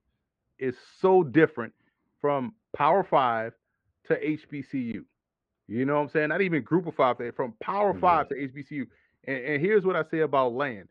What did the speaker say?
is so different from Power Five to HBCU. You know what I'm saying? Not even Group of Five. From Power Five mm-hmm. to HBCU, and, and here's what I say about land.